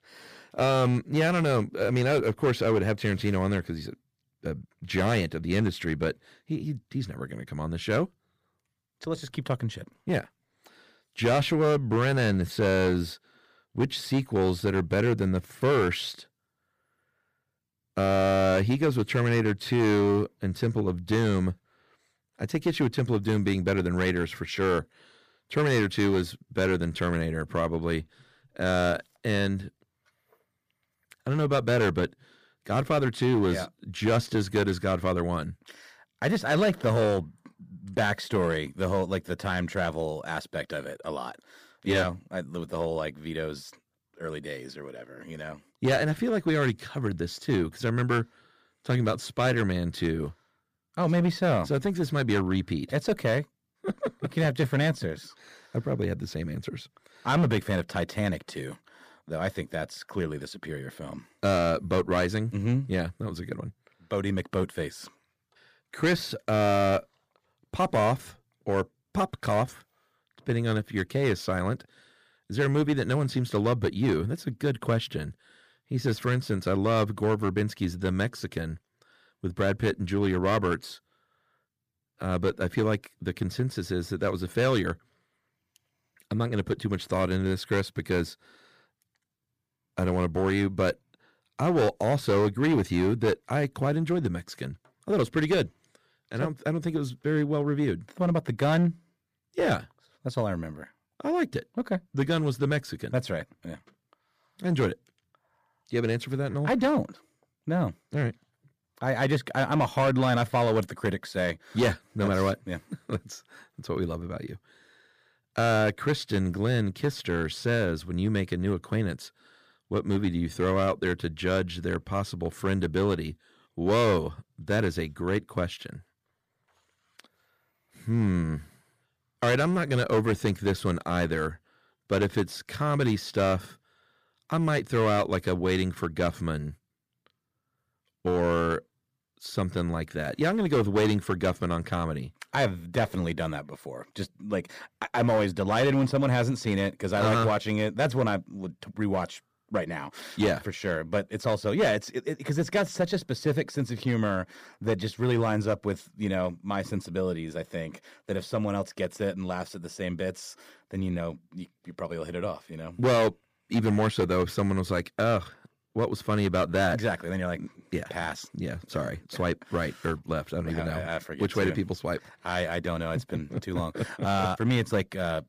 um, yeah, I don't know. I mean, I, of course, I would have Tarantino on there because he's. A, a giant of the industry but he, he he's never going to come on the show. So let's just keep talking shit. Yeah. Joshua Brennan says which sequels that are better than the first. Uh he goes with Terminator 2 and Temple of Doom. I take issue with Temple of Doom being better than Raiders for sure. Terminator 2 was better than Terminator probably. Uh and I don't know about better but godfather 2 was yeah. just as good as godfather 1 I. I just i like the whole backstory the whole like the time travel aspect of it a lot you yeah know, i with the whole like vito's early days or whatever you know yeah and i feel like we already covered this too because i remember talking about spider-man 2 oh maybe so so i think this might be a repeat that's okay we can have different answers i probably had the same answers i'm a big fan of titanic 2 Though I think that's clearly the superior film. Uh Boat Rising? Mm-hmm. Yeah, that was a good one. Bodie McBoatface. Chris, uh Popoff, or Popkoff, depending on if your K is silent, is there a movie that no one seems to love but you? That's a good question. He says, for instance, I love Gore Verbinski's The Mexican with Brad Pitt and Julia Roberts. Uh But I feel like the consensus is that that was a failure. I'm not going to put too much thought into this, Chris, because... I don't want to bore you, but I will also agree with you that I quite enjoyed the Mexican. I thought it was pretty good, and so, I, don't, I don't think it was very well reviewed. The one about the gun, yeah, that's all I remember. I liked it. Okay, the gun was the Mexican. That's right. Yeah, I enjoyed it. Do you have an answer for that, Noel? I don't. No. All right. I, I just I, I'm a hard line. I follow what the critics say. Yeah, no that's, matter what. Yeah, that's that's what we love about you. Uh Kristen Glenn Kister says, "When you make a new acquaintance." What movie do you throw out there to judge their possible friendability? Whoa, that is a great question. Hmm. All right, I'm not going to overthink this one either, but if it's comedy stuff, I might throw out like a Waiting for Guffman or something like that. Yeah, I'm going to go with Waiting for Guffman on comedy. I've definitely done that before. Just like I'm always delighted when someone hasn't seen it because I uh-huh. like watching it. That's when I would rewatch Right now, yeah, for sure, but it's also yeah, it's because it, it, it's got such a specific sense of humor that just really lines up with you know my sensibilities, I think that if someone else gets it and laughs at the same bits, then you know you, you probably will hit it off, you know well, even more so though, if someone was like, "Ugh." What was funny about that? Exactly. And then you're like, yeah, pass. Yeah, sorry. swipe right or left. I don't even I, know. I Which way too. do people swipe? I, I don't know. It's been too long. Uh, for me, it's like